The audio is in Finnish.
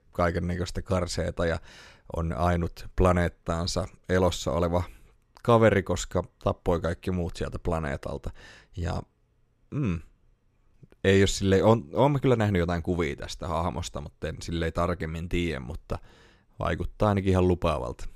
kaiken karseita ja on ainut planeettaansa elossa oleva kaveri, koska tappoi kaikki muut sieltä planeetalta. Ja, mm. ei ole sille, on, on, kyllä nähnyt jotain kuvia tästä hahmosta, mutta en sille ei tarkemmin tiedä, mutta vaikuttaa ainakin ihan lupaavalta.